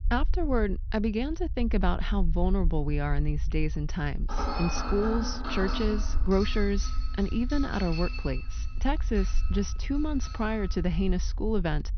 Afterward, I began to think about how vulnerable we are in these days and times in schools, churches, grocers. And even at our workplace. Texas, just two months prior to the heinous school event,